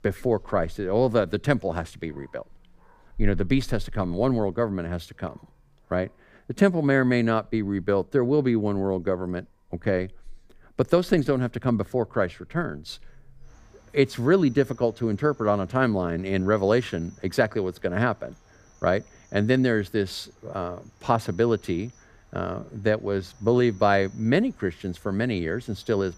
before christ all oh, the, the temple has to be rebuilt you know the beast has to come one world government has to come right the temple may or may not be rebuilt. There will be one world government, okay? But those things don't have to come before Christ returns. It's really difficult to interpret on a timeline in Revelation exactly what's going to happen, right? And then there's this uh, possibility uh, that was believed by many Christians for many years and still is